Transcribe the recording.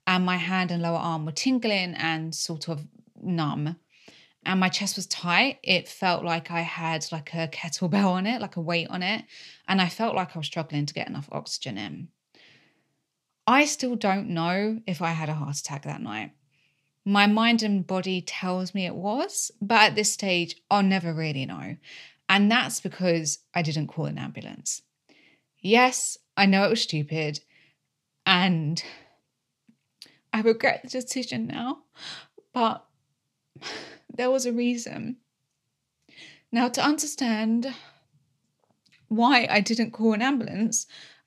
And my hand and lower arm were tingling and sort of numb. And my chest was tight. It felt like I had like a kettlebell on it, like a weight on it. And I felt like I was struggling to get enough oxygen in. I still don't know if I had a heart attack that night. My mind and body tells me it was, but at this stage, I'll never really know. And that's because I didn't call an ambulance. Yes, I know it was stupid, and I regret the decision now, but there was a reason. Now, to understand why I didn't call an ambulance,